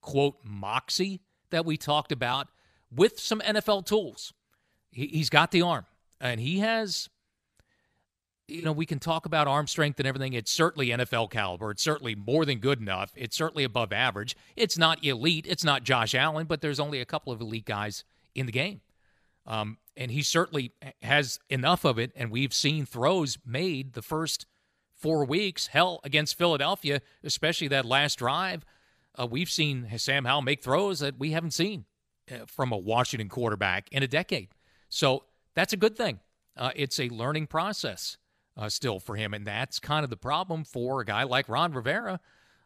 quote moxie that we talked about with some NFL tools. He's got the arm and he has, you know, we can talk about arm strength and everything. It's certainly NFL caliber. It's certainly more than good enough. It's certainly above average. It's not elite. It's not Josh Allen, but there's only a couple of elite guys in the game. Um, and he certainly has enough of it. And we've seen throws made the first. Four weeks, hell against Philadelphia, especially that last drive. Uh, we've seen Sam Howell make throws that we haven't seen uh, from a Washington quarterback in a decade. So that's a good thing. Uh, it's a learning process uh, still for him. And that's kind of the problem for a guy like Ron Rivera